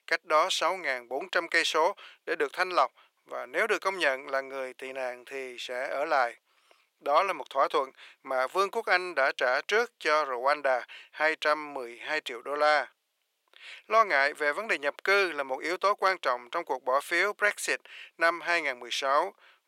cách đó 6.400 cây số để được thanh lọc và nếu được công nhận là người tị nạn thì sẽ ở lại. Đó là một thỏa thuận mà Vương quốc Anh đã trả trước cho Rwanda 212 triệu đô la lo ngại về vấn đề nhập cư là một yếu tố quan trọng trong cuộc bỏ phiếu Brexit năm 2016